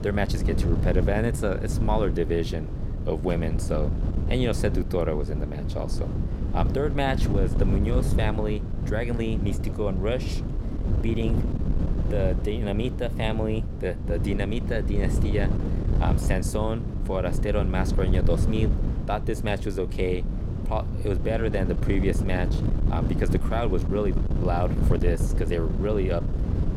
their matches get too repetitive. and it's a, a smaller division of women. So and, you know, Sedutora was in the match also. Um, third match was the muñoz family, dragon lee, mistico, and rush beating the dinamita family, the, the dinamita dinastia. Um, Sanson, forastero, and masquerney, dos mil, thought this match was okay. Pro- it was better than the previous match um, because the crowd was really loud for this because they were really up.